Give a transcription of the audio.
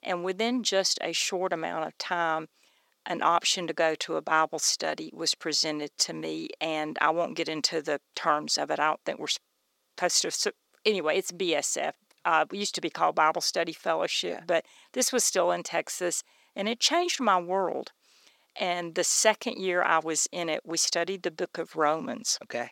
And within just a short amount of time, an option to go to a Bible study was presented to me. And I won't get into the terms of it. I don't think we're supposed to. So anyway, it's BSF. Uh, it used to be called Bible Study Fellowship, yeah. but this was still in Texas. And it changed my world. And the second year I was in it, we studied the book of Romans. Okay.